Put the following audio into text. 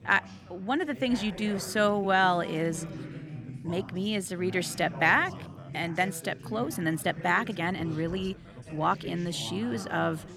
I, one of the things you do so well is, Make me as a reader step back and then step close and then step back again and really walk in the shoes of,